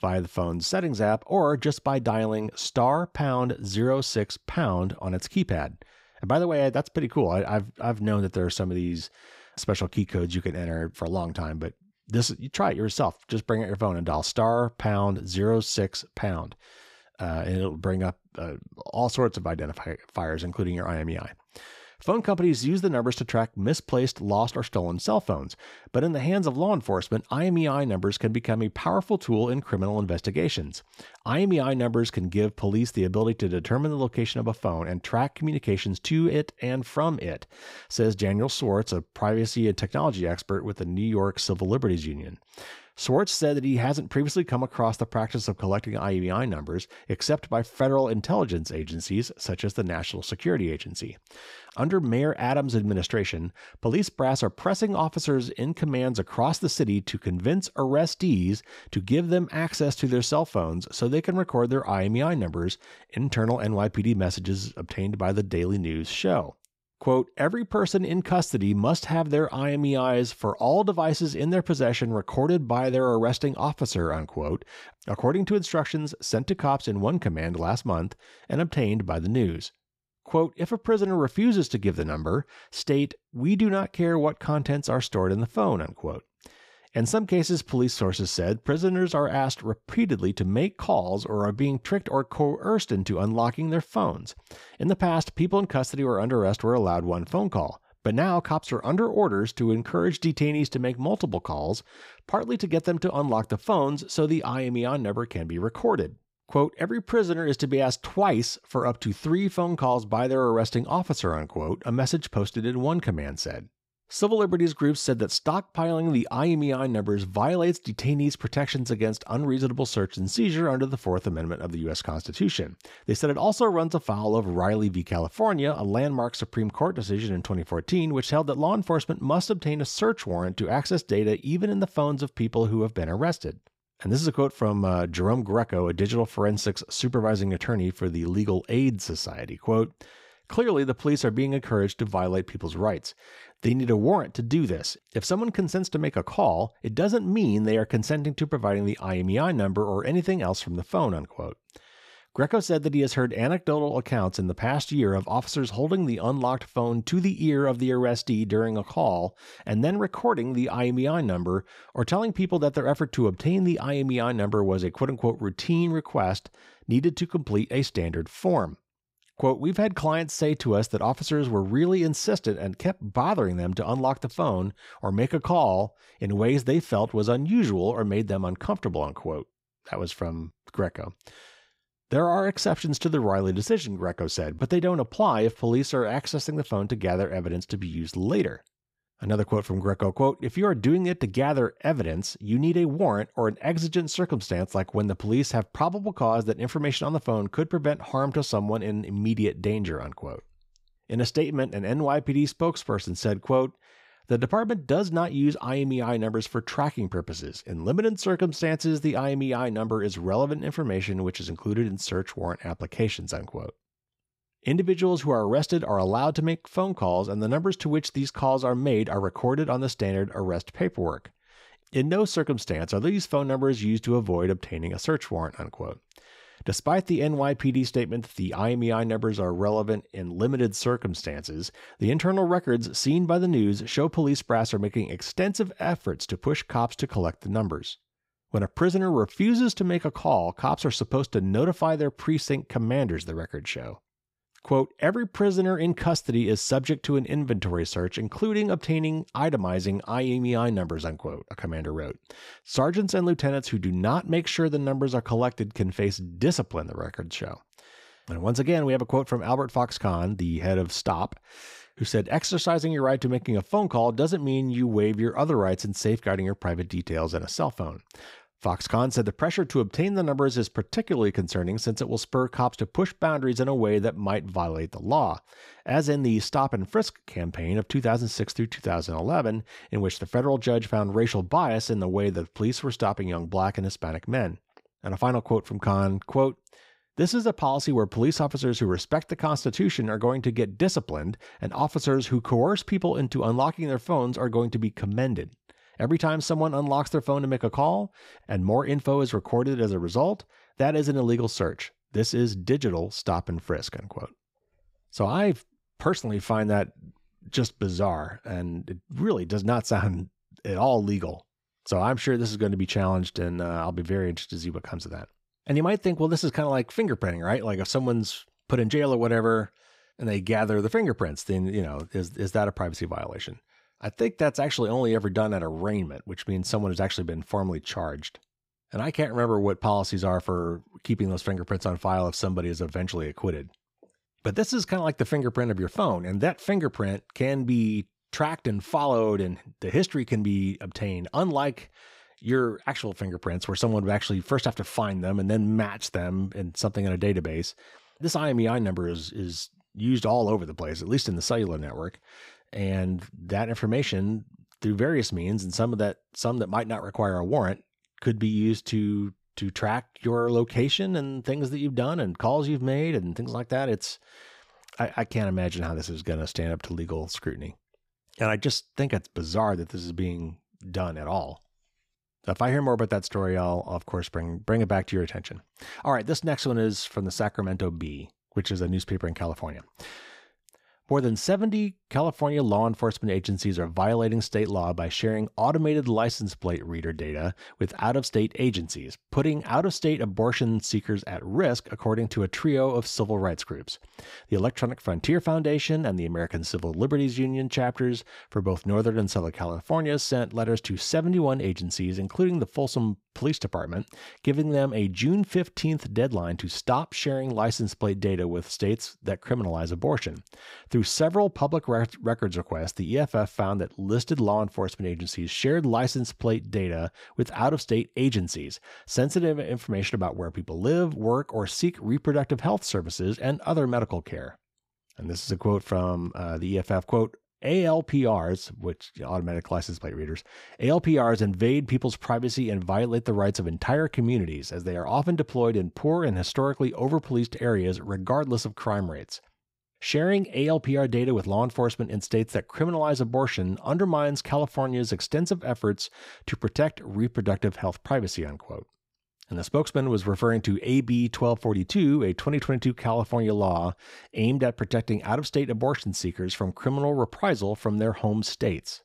the phone's settings app or just by dialing star pound zero six pound on its keypad. And by the way, that's pretty cool. I've I've known that there are some of these special key codes you can enter for a long time, but this, you try it yourself. Just bring out your phone and dial star pound zero six pound. Uh, and it'll bring up uh, all sorts of identifiers, including your IMEI. Phone companies use the numbers to track misplaced, lost, or stolen cell phones. But in the hands of law enforcement, IMEI numbers can become a powerful tool in criminal investigations. IMEI numbers can give police the ability to determine the location of a phone and track communications to it and from it, says Daniel Swartz, a privacy and technology expert with the New York Civil Liberties Union. Swartz said that he hasn't previously come across the practice of collecting IMEI numbers except by federal intelligence agencies such as the National Security Agency. Under Mayor Adams' administration, police brass are pressing officers in commands across the city to convince arrestees to give them access to their cell phones so they can record their IMEI numbers, internal NYPD messages obtained by the Daily News show. Quote, every person in custody must have their IMEIs for all devices in their possession recorded by their arresting officer, unquote, according to instructions sent to cops in one command last month and obtained by the news. Quote, if a prisoner refuses to give the number, state, we do not care what contents are stored in the phone, unquote. In some cases, police sources said, prisoners are asked repeatedly to make calls or are being tricked or coerced into unlocking their phones. In the past, people in custody or under arrest were allowed one phone call. But now, cops are under orders to encourage detainees to make multiple calls, partly to get them to unlock the phones so the IMEI number can be recorded. Quote, every prisoner is to be asked twice for up to three phone calls by their arresting officer, unquote, a message posted in one command said. Civil liberties groups said that stockpiling the IMEI numbers violates detainees' protections against unreasonable search and seizure under the 4th Amendment of the US Constitution. They said it also runs afoul of Riley v. California, a landmark Supreme Court decision in 2014, which held that law enforcement must obtain a search warrant to access data even in the phones of people who have been arrested. And this is a quote from uh, Jerome Greco, a digital forensics supervising attorney for the Legal Aid Society, quote, "Clearly the police are being encouraged to violate people's rights." they need a warrant to do this if someone consents to make a call it doesn't mean they are consenting to providing the imei number or anything else from the phone unquote greco said that he has heard anecdotal accounts in the past year of officers holding the unlocked phone to the ear of the arrestee during a call and then recording the imei number or telling people that their effort to obtain the imei number was a quote unquote routine request needed to complete a standard form Quote, we've had clients say to us that officers were really insistent and kept bothering them to unlock the phone or make a call in ways they felt was unusual or made them uncomfortable, unquote. That was from Greco. There are exceptions to the Riley decision, Greco said, but they don't apply if police are accessing the phone to gather evidence to be used later. Another quote from Greco quote if you are doing it to gather evidence you need a warrant or an exigent circumstance like when the police have probable cause that information on the phone could prevent harm to someone in immediate danger unquote In a statement an NYPD spokesperson said quote the department does not use IMEI numbers for tracking purposes in limited circumstances the IMEI number is relevant information which is included in search warrant applications unquote Individuals who are arrested are allowed to make phone calls, and the numbers to which these calls are made are recorded on the standard arrest paperwork. In no circumstance are these phone numbers used to avoid obtaining a search warrant, unquote. Despite the NYPD statement that the IMEI numbers are relevant in limited circumstances, the internal records seen by the news show police brass are making extensive efforts to push cops to collect the numbers. When a prisoner refuses to make a call, cops are supposed to notify their precinct commanders, the records show. Quote, every prisoner in custody is subject to an inventory search, including obtaining itemizing IMEI numbers, unquote, a commander wrote. Sergeants and lieutenants who do not make sure the numbers are collected can face discipline, the records show. And once again, we have a quote from Albert Foxconn, the head of STOP, who said, Exercising your right to making a phone call doesn't mean you waive your other rights in safeguarding your private details in a cell phone. Foxconn said the pressure to obtain the numbers is particularly concerning since it will spur cops to push boundaries in a way that might violate the law as in the stop and frisk campaign of 2006 through 2011 in which the federal judge found racial bias in the way that police were stopping young black and hispanic men and a final quote from Khan quote this is a policy where police officers who respect the constitution are going to get disciplined and officers who coerce people into unlocking their phones are going to be commended Every time someone unlocks their phone to make a call and more info is recorded as a result, that is an illegal search. This is digital stop and frisk, unquote. So I personally find that just bizarre and it really does not sound at all legal. So I'm sure this is going to be challenged and uh, I'll be very interested to see what comes of that. And you might think, well, this is kind of like fingerprinting, right? Like if someone's put in jail or whatever and they gather the fingerprints, then, you know, is, is that a privacy violation? i think that's actually only ever done at arraignment which means someone has actually been formally charged and i can't remember what policies are for keeping those fingerprints on file if somebody is eventually acquitted but this is kind of like the fingerprint of your phone and that fingerprint can be tracked and followed and the history can be obtained unlike your actual fingerprints where someone'd actually first have to find them and then match them in something in a database this imei number is is used all over the place at least in the cellular network and that information through various means and some of that some that might not require a warrant could be used to to track your location and things that you've done and calls you've made and things like that it's i, I can't imagine how this is going to stand up to legal scrutiny and i just think it's bizarre that this is being done at all so if i hear more about that story I'll, I'll of course bring bring it back to your attention all right this next one is from the sacramento bee which is a newspaper in california more than 70 California law enforcement agencies are violating state law by sharing automated license plate reader data with out-of-state agencies, putting out-of-state abortion seekers at risk, according to a trio of civil rights groups. The Electronic Frontier Foundation and the American Civil Liberties Union chapters for both Northern and Southern California sent letters to 71 agencies, including the Folsom Police Department, giving them a June 15th deadline to stop sharing license plate data with states that criminalize abortion. Through several public records, records request the eff found that listed law enforcement agencies shared license plate data with out-of-state agencies sensitive information about where people live work or seek reproductive health services and other medical care and this is a quote from uh, the eff quote alprs which you know, automatic license plate readers alprs invade people's privacy and violate the rights of entire communities as they are often deployed in poor and historically overpoliced areas regardless of crime rates Sharing ALPR data with law enforcement in states that criminalize abortion undermines California's extensive efforts to protect reproductive health privacy. Unquote, and the spokesman was referring to AB 1242, a 2022 California law aimed at protecting out-of-state abortion seekers from criminal reprisal from their home states.